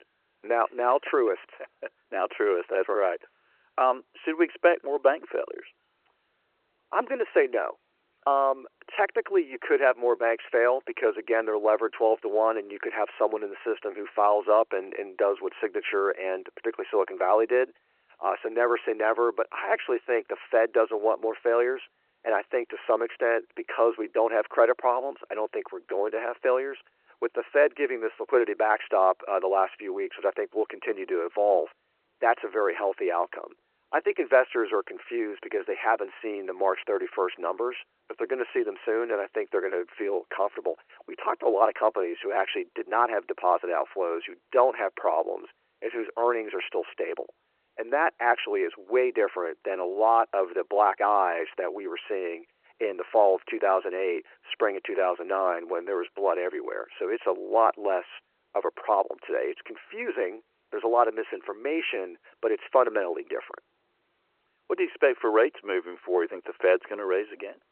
Now, now, truest, now truest, that's, that's right. right. Um, should we expect more bank failures? I'm going to say no. Um, technically, you could have more banks fail because, again, they're levered 12 to 1, and you could have someone in the system who files up and, and does what Signature and particularly Silicon Valley did. Uh, so never say never. But I actually think the Fed doesn't want more failures. And I think to some extent, because we don't have credit problems, I don't think we're going to have failures. With the Fed giving this liquidity backstop uh, the last few weeks, which I think will continue to evolve, that's a very healthy outcome. I think investors are confused because they haven't seen the March 31st numbers, but they're going to see them soon, and I think they're going to feel comfortable. We talked to a lot of companies who actually did not have deposit outflows, who don't have problems, and whose earnings are still stable. And that actually is way different than a lot of the black eyes that we were seeing in the fall of 2008, spring of 2009, when there was blood everywhere. So it's a lot less of a problem today. It's confusing. There's a lot of misinformation, but it's fundamentally different. What do you expect for rates moving forward? You think the Fed's gonna raise again?